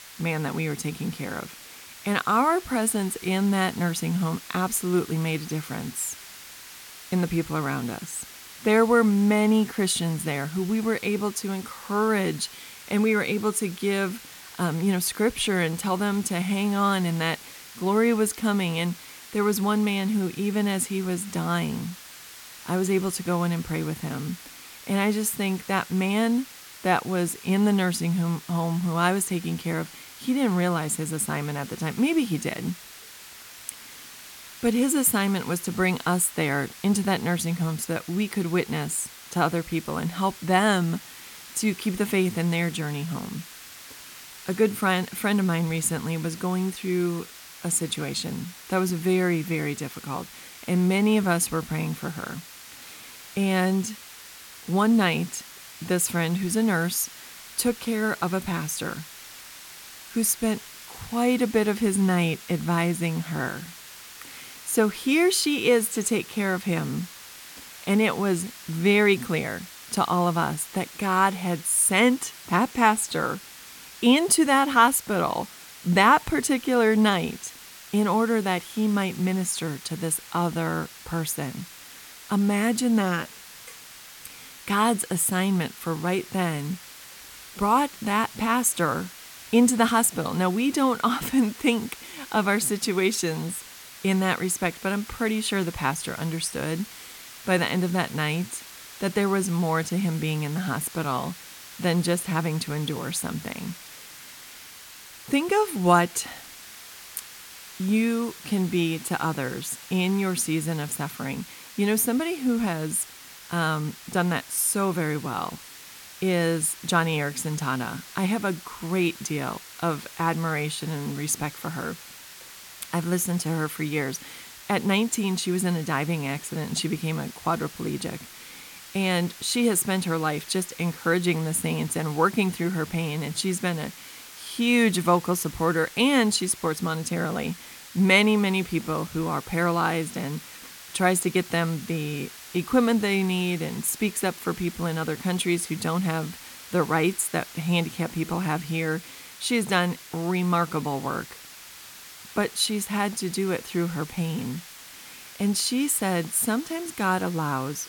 man that we were taking care of and our presence in that nursing home absolutely made a difference in the people around us there were many Christians there who we were able to encourage and we were able to give, um, you know, scripture and tell them to hang on and that glory was coming. And there was one man who, even as he was dying, I was able to go in and pray with him. And I just think that man that was in the nursing home, home who I was taking care of, he didn't realize his assignment at the time. Maybe he did but his assignment was to bring us there into that nursing home so that we could witness to other people and help them to keep the faith in their journey home a good friend a friend of mine recently was going through a situation that was very very difficult and many of us were praying for her and one night this friend who's a nurse took care of a pastor who spent quite a bit of his night advising her So here she is to take care of him. And it was very clear to all of us that God had sent that pastor into that hospital that particular night in order that he might minister to this other person. Imagine that. God's assignment for right then brought that pastor into the hospital. Now, we don't often think of our situations in that respect but i'm pretty sure the pastor understood by the end of that night that there was more to him being in the hospital than just having to endure something think of what you can be to others in your season of suffering you know somebody who has um, done that so very well is johnny erickson tana i have a great deal of admiration and respect for her. I've listened to her for years. At 19, she was in a diving accident and she became a quadriplegic. And she has spent her life just encouraging the saints and working through her pain. And she's been a huge vocal supporter. And she supports monetarily many, many people who are paralyzed and tries to get them the equipment they need and speaks up for people in other countries who don't have the rights that handicapped people have here. She has done remarkable work. But she's had to do it through her pain. And she said, Sometimes God allows